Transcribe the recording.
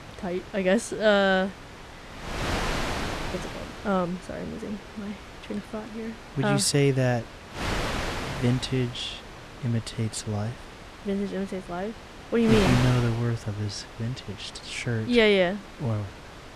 tight, I guess. Uh What's it called? Um sorry, I'm losing my train of thought here. Would you uh, say that Vintage imitates life. Vintage imitates life. What do you mean? If you know the worth of this vintage shirt, yeah, yeah, or